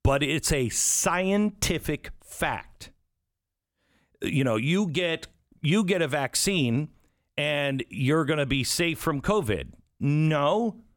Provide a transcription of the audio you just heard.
But it's a scientific fact. You know, you get you get a vaccine, and you're going to be safe from COVID. No,